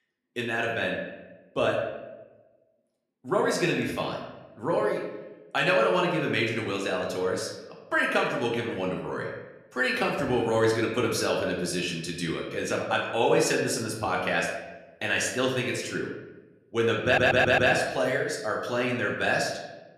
in that event. But Rory's going to be fine. Rory, I know I don't want to give a major to Will Zalatoris. i pretty comfortable giving one to Rory. Pretty comfortable. Rory's going to put himself in a position to do it. And I've, I've always said this in this podcast, and I still think it's true. When the best players are playing their best,